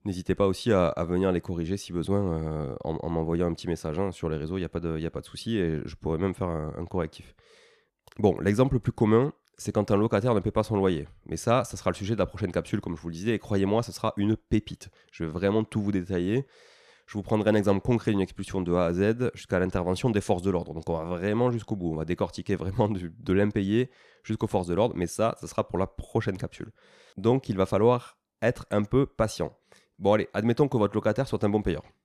N'hésitez pas aussi à, à venir les corriger si besoin euh, en, en m'envoyant un petit message hein, sur les réseaux, il n'y a pas de, de souci et je pourrais même faire un, un correctif. Bon, l'exemple le plus commun, c'est quand un locataire ne paie pas son loyer. Mais ça, ça sera le sujet de la prochaine capsule, comme je vous le disais, et croyez-moi, ce sera une pépite. Je vais vraiment tout vous détailler. Je vous prendrai un exemple concret d'une expulsion de A à Z jusqu'à l'intervention des forces de l'ordre. Donc, on va vraiment jusqu'au bout. On va décortiquer vraiment de l'impayé jusqu'aux forces de l'ordre. Mais ça, ce sera pour la prochaine capsule. Donc, il va falloir être un peu patient. Bon, allez, admettons que votre locataire soit un bon payeur.